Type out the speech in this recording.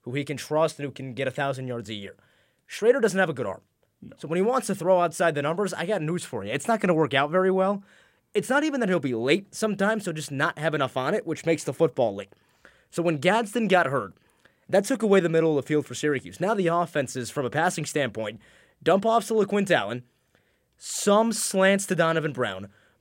Who he can trust and who can get 1,000 yards a year. Schrader doesn't have a good arm. No. So when he wants to throw outside the numbers, I got news for you. It's not going to work out very well. It's not even that he'll be late sometimes, so just not have enough on it, which makes the football late. So when Gadsden got hurt, that took away the middle of the field for Syracuse. Now the offense is, from a passing standpoint, dump offs to LaQuint Allen, some slants to Donovan Brown,